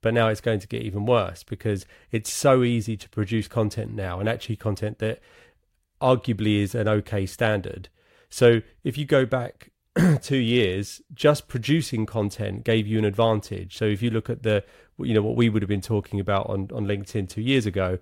but now it's going to get even worse because it's so easy to produce content now and actually content that arguably is an okay standard so if you go back two years just producing content gave you an advantage so if you look at the you know what we would have been talking about on, on linkedin two years ago